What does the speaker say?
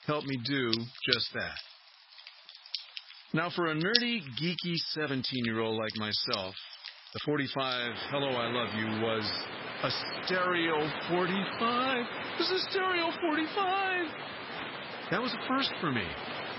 helped me do just that. Now for a nerdy geeky 17-year-old like myself, the 45 Hello I Love You was a stereo 45. It was a stereo 45. That was a first for me.